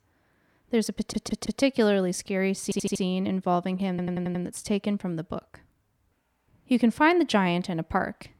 There's a particularly scary scene involving him that's taken from the book. You can find the giant in a park.